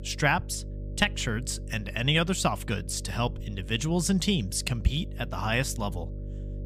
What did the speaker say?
straps, tech shirts, and any other soft goods to help individuals and teams compete at the highest level.